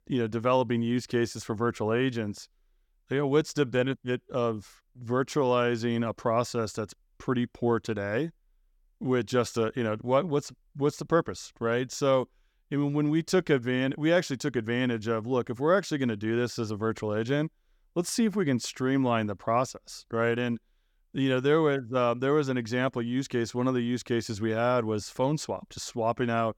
you know developing use cases for virtual agents you know what's the benefit of virtualizing a process that's pretty poor today with just a you know what what's what's the purpose right so I mean, when we took advantage we actually took advantage of look if we're actually going to do this as a virtual agent let's see if we can streamline the process right and you know there was uh, there was an example use case one of the use cases we had was phone swap just swapping out